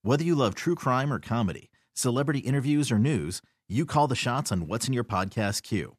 Whether you love true crime or comedy, celebrity interviews or news, you call the shots on what's in your podcast queue.